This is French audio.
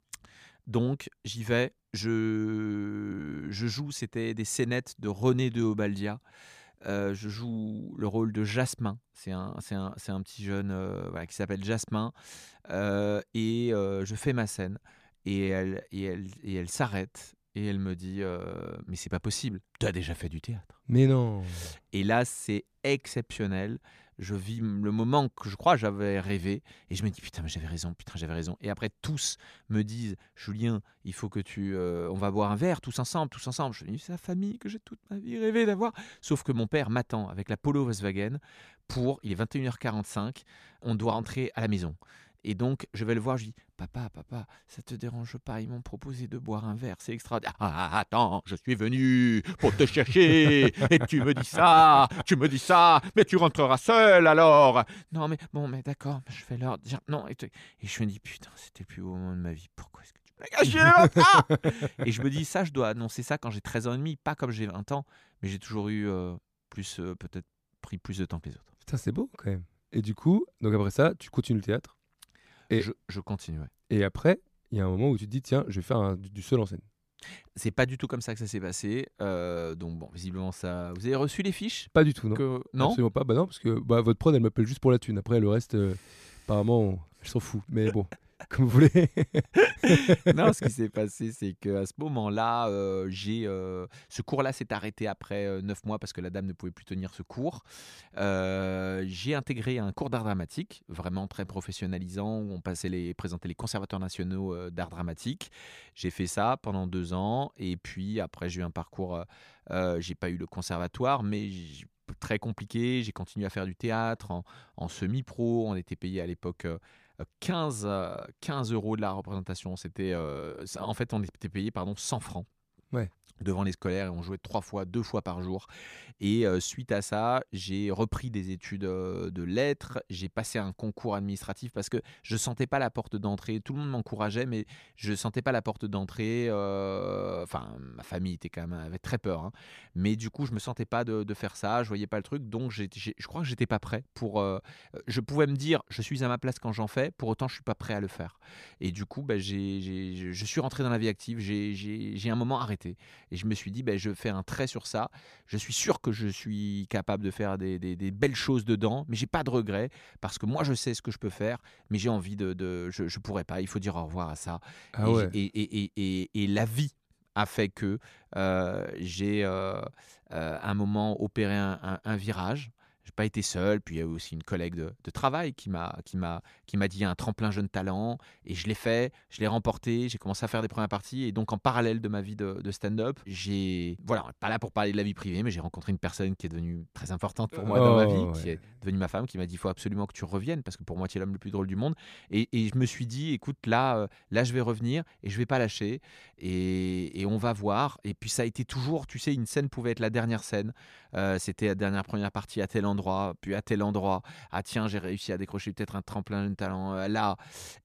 Donc, j'y vais, je, je joue, c'était des scénettes de René de Obaldia. Euh, je joue le rôle de Jasmin c'est un, c'est, un, c'est un petit jeune euh, voilà, qui s'appelle Jasmin euh, et euh, je fais ma scène et elle, et elle, et elle s'arrête et elle me dit euh, mais c'est pas possible tu as déjà fait du théâtre mais non et là c'est exceptionnel je vis le moment que je crois que j'avais rêvé et je me dis putain mais j'avais raison putain j'avais raison et après tous me disent Julien il faut que tu euh, on va boire un verre tous ensemble tous ensemble je me dis c'est la famille que j'ai toute ma vie rêvé d'avoir sauf que mon père m'attend avec la Polo Volkswagen pour il est 21h45 on doit rentrer à la maison et donc, je vais le voir, je dis Papa, papa, ça te dérange pas Ils m'ont proposé de boire un verre, c'est extraordinaire. Ah, attends, je suis venu pour te chercher, et tu me dis ça, tu me dis ça, mais tu rentreras seul alors. Non, mais bon, mais d'accord, je vais leur dire non. Et, t- et je me dis Putain, c'était le plus beau moment de ma vie, pourquoi est-ce que tu me l'as Et je me dis Ça, je dois annoncer ça quand j'ai 13 ans et demi, pas comme j'ai 20 ans, mais j'ai toujours eu euh, plus, euh, peut-être, pris plus de temps que les autres. Putain, c'est beau quand même. Et du coup, donc après ça, tu continues le théâtre et je je continuais. Et après, il y a un moment où tu te dis, tiens, je vais faire un, du seul en scène. C'est pas du tout comme ça que ça s'est passé. Euh, donc, bon, visiblement, ça. Vous avez reçu les fiches Pas du tout, non. Que, non. Absolument pas. Bah non, parce que bah, votre prod, elle m'appelle juste pour la thune. Après, le reste, euh, apparemment, elle on... s'en fout. Mais bon. comme vous voulez. non, ce qui s'est passé, c'est qu'à ce moment-là, euh, j'ai, euh, ce cours-là s'est arrêté après 9 euh, mois parce que la dame ne pouvait plus tenir ce cours. Euh, j'ai intégré un cours d'art dramatique, vraiment très professionnalisant, où on passait les, présentait les conservatoires nationaux euh, d'art dramatique. J'ai fait ça pendant 2 ans, et puis après j'ai eu un parcours, euh, euh, je n'ai pas eu le conservatoire, mais j'ai, très compliqué, j'ai continué à faire du théâtre en, en semi-pro, on était payé à l'époque. Euh, 15, 15 euros de la représentation c'était euh, ça, en fait on était payé 100 francs Ouais. devant les scolaires et on jouait trois fois, deux fois par jour. Et euh, suite à ça, j'ai repris des études euh, de lettres, j'ai passé un concours administratif parce que je ne sentais pas la porte d'entrée. Tout le monde m'encourageait, mais je ne sentais pas la porte d'entrée. Enfin, euh, ma famille était quand même, avait très peur. Hein. Mais du coup, je ne me sentais pas de, de faire ça, je ne voyais pas le truc. Donc, j'ai, j'ai, je crois que je n'étais pas prêt. Pour, euh, je pouvais me dire, je suis à ma place quand j'en fais, pour autant, je ne suis pas prêt à le faire. Et du coup, bah, j'ai, j'ai, je suis rentré dans la vie active, j'ai, j'ai, j'ai un moment arrêté. Et je me suis dit, ben, je fais un trait sur ça. Je suis sûr que je suis capable de faire des, des, des belles choses dedans, mais j'ai pas de regrets parce que moi, je sais ce que je peux faire. Mais j'ai envie de. de je ne pourrais pas. Il faut dire au revoir à ça. Ah et, ouais. et, et, et, et, et la vie a fait que euh, j'ai euh, euh, à un moment opéré un, un, un virage. Je n'ai pas été seul. Puis il y a eu aussi une collègue de, de travail qui m'a, qui, m'a, qui m'a dit un tremplin jeune talent. Et je l'ai fait, je l'ai remporté. J'ai commencé à faire des premières parties. Et donc, en parallèle de ma vie de, de stand-up, j'ai voilà pas là pour parler de la vie privée, mais j'ai rencontré une personne qui est devenue très importante pour moi oh, dans ma vie, ouais. qui est devenue ma femme, qui m'a dit il faut absolument que tu reviennes, parce que pour moi, tu es l'homme le plus drôle du monde. Et, et je me suis dit écoute, là, là je vais revenir et je vais pas lâcher. Et, et on va voir. Et puis ça a été toujours, tu sais, une scène pouvait être la dernière scène. Euh, c'était la dernière première partie à tel Endroit, puis à tel endroit, ah tiens j'ai réussi à décrocher peut-être un tremplin de talent euh, là